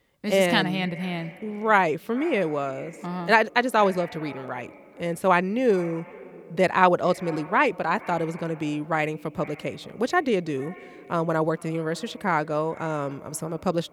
It's and, just kinda hand in hand. Right. For me it was. Uh-huh. And I I just always loved to read and write. And so I knew that I would ultimately write, but I thought it was going to be writing for publication, which I did do um, when I worked at the University of Chicago. Um, so I'm a